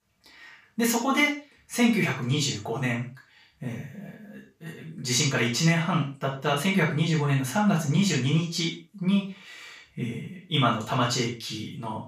、でそこで1925年、えー、地震から1年半たった1925年の3月22日にえー、今の田町駅の